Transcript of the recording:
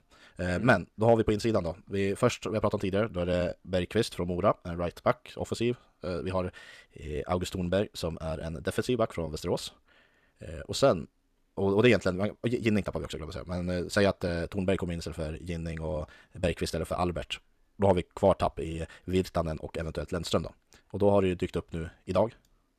Mm. Men. Då har vi på insidan då. Vi, först, vi har pratat om tidigare, då är det Bergqvist från Mora, en right back, offensiv. Vi har August Tornberg som är en defensiv back från Västerås. Och sen, och, och det är egentligen, och Ginning tappar vi också glömmer jag säga, men säg att Thornberg kommer in istället för Ginning och Bergqvist eller för Albert. Då har vi kvar tapp i Virtanen och eventuellt Ländström då. Och då har det ju dykt upp nu idag